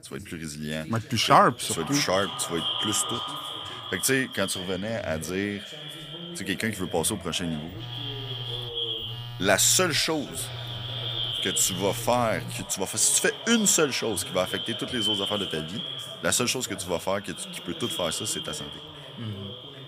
Tu vas être plus résilient. Mais plus sharp, tu vas être surtout. plus sharp, tu vas être plus tout. Fait que, tu sais, quand tu revenais à dire Tu sais, quelqu'un qui veut passer au prochain niveau, la seule chose que tu vas faire, que tu vas faire si tu fais une seule chose qui va affecter toutes les autres affaires de ta vie, la seule chose que tu vas faire, que tu, qui peut tout faire ça, c'est ta santé. Mm-hmm.